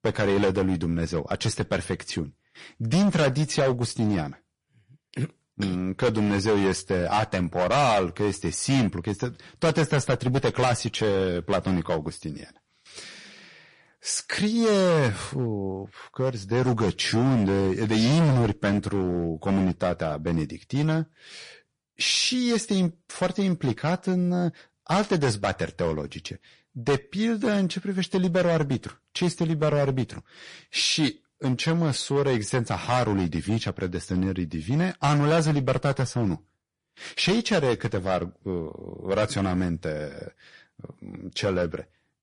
pe care ele le dă lui Dumnezeu, aceste perfecțiuni? Din tradiția augustiniană că Dumnezeu este atemporal, că este simplu, că este... toate astea sunt atribute clasice platonico-augustiniene. Scrie fuh, cărți de rugăciuni, de, de imnuri pentru comunitatea benedictină și este im- foarte implicat în alte dezbateri teologice. De pildă în ce privește liberul arbitru. Ce este liberul arbitru? Și în ce măsură existența harului divin și a predestinării divine anulează libertatea sau nu? Și aici are câteva raționamente celebre